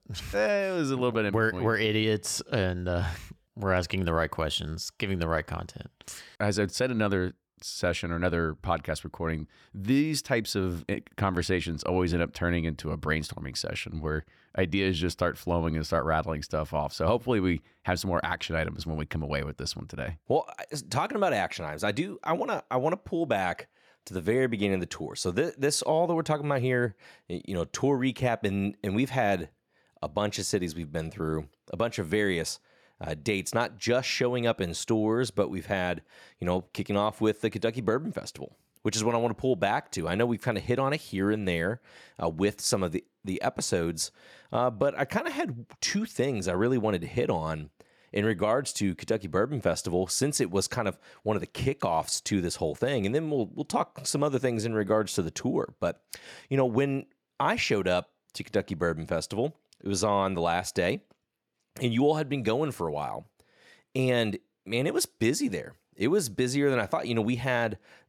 it was a little bit. we're we're idiots, and uh, we're asking the right questions, giving the right content. As I'd said, in another session or another podcast recording. These types of conversations always end up turning into a brainstorming session where ideas just start flowing and start rattling stuff off. So hopefully we have some more action items when we come away with this one today. Well, talking about action items, I do I want to I want to pull back to the very beginning of the tour. So this all that we're talking about here, you know, tour recap and and we've had a bunch of cities we've been through, a bunch of various uh, dates not just showing up in stores, but we've had you know kicking off with the Kentucky Bourbon Festival, which is what I want to pull back to. I know we've kind of hit on it here and there uh, with some of the the episodes, uh, but I kind of had two things I really wanted to hit on in regards to Kentucky Bourbon Festival, since it was kind of one of the kickoffs to this whole thing. And then we'll we'll talk some other things in regards to the tour. But you know, when I showed up to Kentucky Bourbon Festival, it was on the last day. And you all had been going for a while. And man, it was busy there. It was busier than I thought. You know, we had